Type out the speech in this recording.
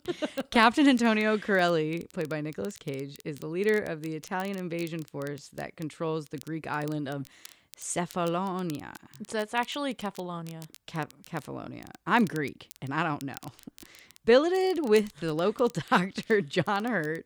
Captain Antonio Corelli, played by Nicolas Cage, is the leader of the Italian invasion force that controls the Greek island of Cephalonia. That's so actually Cephalonia. Cap- Cephalonia. I'm Greek, and I don't know. Billeted with the local doctor, John